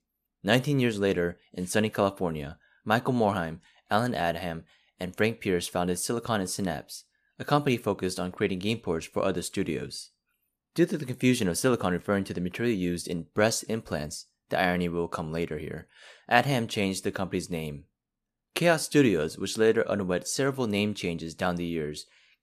19 years later, in sunny California, Michael Morheim, Alan Adham, and Frank Pierce founded Silicon and Synapse, a company focused on creating game ports for other studios. Due to the confusion of silicon referring to the material used in breast implants, the irony will come later here. Adham changed the company's name chaos studios which later underwent several name changes down the years